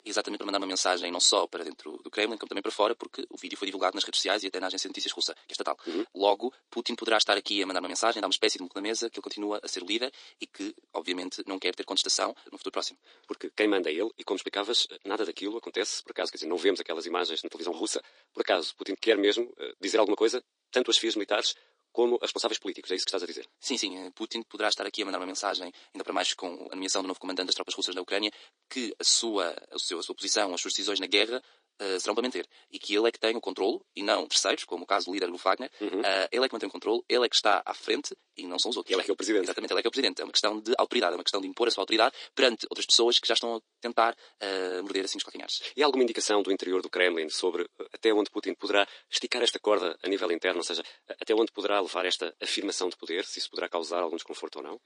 exatamente para mandar uma mensagem não só para dentro do Kremlin, como também para fora, porque o vídeo foi divulgado nas redes sociais e até na Agência de Notícias Russa, que é estatal. Uhum. Logo, Putin poderá estar aqui a mandar uma mensagem, a dar uma espécie de muco na mesa que ele continua a ser o líder e que, obviamente, não quer ter contestação num futuro próximo. Porque quem manda é ele, e como explicavas, nada daquilo acontece por acaso. Quer dizer, não vemos aquelas imagens na televisão russa, por acaso. Putin quer mesmo uh, dizer alguma coisa, tanto as FIAs militares como a responsáveis políticos. É isso que estás a dizer? Sim, sim. Putin poderá estar aqui a mandar uma mensagem, ainda para mais, com a nomeação do novo comandante das tropas russas na Ucrânia. Que a sua, a, sua, a sua posição, as suas decisões na guerra uh, serão para manter E que ele é que tem o controlo e não terceiros, como o caso do líder Grupo Wagner. Uhum. Uh, ele é que mantém o controlo, ele é que está à frente e não são os outros. Ele é que é o presidente. Exatamente, ele é que é o presidente. É uma questão de autoridade, é uma questão de impor a sua autoridade perante outras pessoas que já estão a tentar. A morder assim os calcanhares. E há alguma indicação do interior do Kremlin sobre até onde Putin poderá esticar esta corda a nível interno, ou seja, até onde poderá levar esta afirmação de poder, se isso poderá causar algum desconforto ou não?